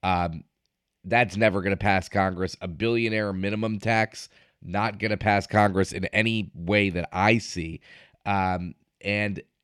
um, that's never going to pass Congress. A billionaire minimum tax, not going to pass Congress in any way that I see. Um, and